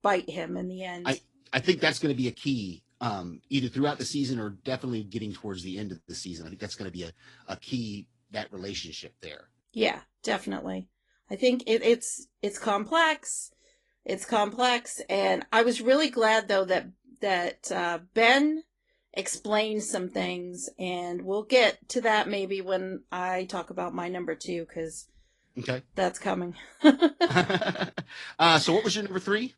bite him in the end i, I think that's going to be a key um, either throughout the season or definitely getting towards the end of the season i think that's going to be a, a key that relationship there yeah definitely i think it, it's it's complex it's complex and i was really glad though that that uh, ben explained some things and we'll get to that maybe when i talk about my number two because okay that's coming uh, so what was your number three